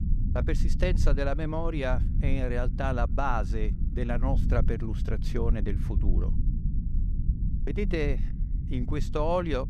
La persistenza della memoria è in realtà la base della nostra perlustrazione del futuro. Vedete in questo olio,